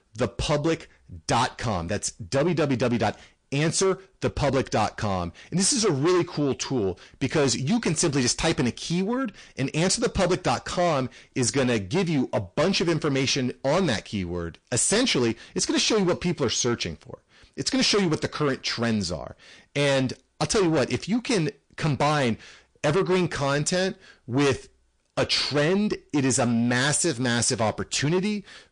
the public.com. that's www.answerthepublic.com and this is a really cool tool because you can simply just type in a keyword and answerthepublic.com is going to give you a bunch of information on that keyword essentially it's going to show you what people are searching for it's going to show you what the current trends are and I'll tell you what if you can combine evergreen content with a trend, it is a massive, massive opportunity